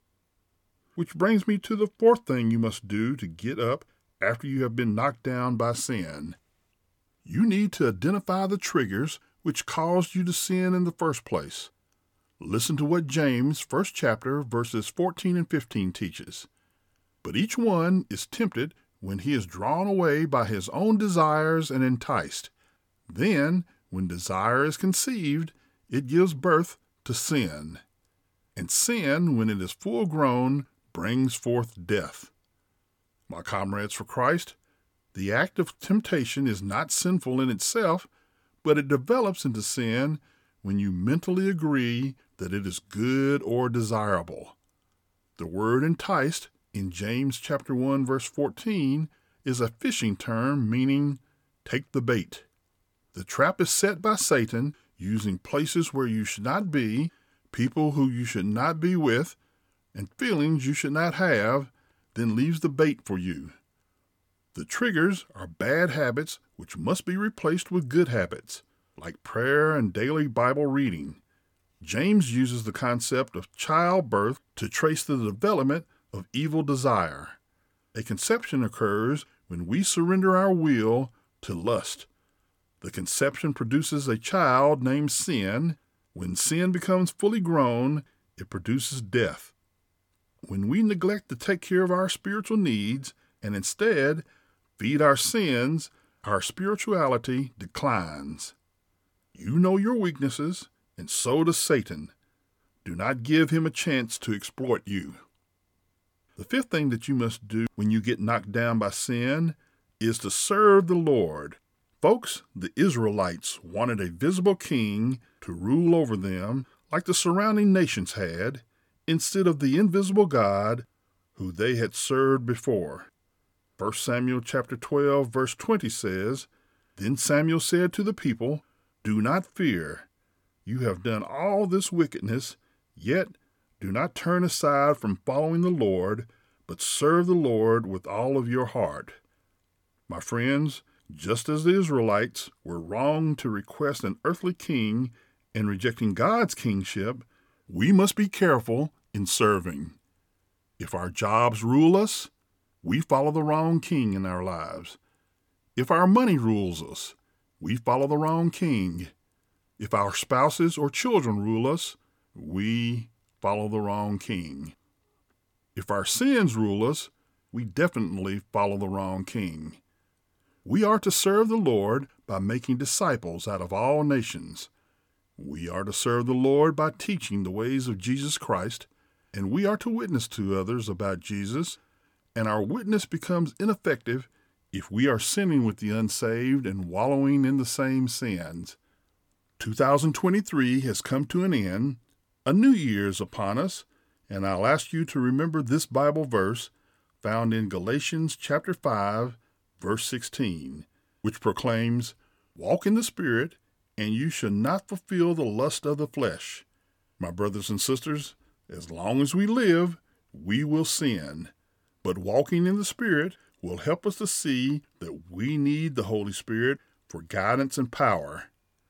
Which brings me to the fourth thing you must do to get up after you have been knocked down by sin. You need to identify the triggers which caused you to sin in the first place. Listen to what James first chapter verses fourteen and fifteen teaches. But each one is tempted to when he is drawn away by his own desires and enticed then when desire is conceived it gives birth to sin and sin when it is full grown brings forth death my comrades for christ the act of temptation is not sinful in itself but it develops into sin when you mentally agree that it is good or desirable the word enticed in James chapter one verse fourteen is a fishing term meaning take the bait. The trap is set by Satan using places where you should not be, people who you should not be with, and feelings you should not have, then leaves the bait for you. The triggers are bad habits which must be replaced with good habits, like prayer and daily Bible reading. James uses the concept of childbirth to trace the development of of evil desire a conception occurs when we surrender our will to lust the conception produces a child named sin when sin becomes fully grown it produces death. when we neglect to take care of our spiritual needs and instead feed our sins our spirituality declines you know your weaknesses and so does satan do not give him a chance to exploit you. The fifth thing that you must do when you get knocked down by sin is to serve the Lord. Folks, the Israelites wanted a visible king to rule over them, like the surrounding nations had, instead of the invisible God, who they had served before. First Samuel chapter 12, verse 20 says, Then Samuel said to the people, Do not fear. You have done all this wickedness, yet... Do not turn aside from following the Lord, but serve the Lord with all of your heart. My friends, just as the Israelites were wrong to request an earthly king and rejecting God's kingship, we must be careful in serving. If our jobs rule us, we follow the wrong king in our lives. If our money rules us, we follow the wrong king. If our spouses or children rule us, we. Follow the wrong king. If our sins rule us, we definitely follow the wrong king. We are to serve the Lord by making disciples out of all nations. We are to serve the Lord by teaching the ways of Jesus Christ, and we are to witness to others about Jesus, and our witness becomes ineffective if we are sinning with the unsaved and wallowing in the same sins. 2023 has come to an end. A new year is upon us, and I'll ask you to remember this Bible verse found in Galatians chapter 5, verse 16, which proclaims, Walk in the Spirit, and you shall not fulfill the lust of the flesh. My brothers and sisters, as long as we live, we will sin, but walking in the Spirit will help us to see that we need the Holy Spirit for guidance and power.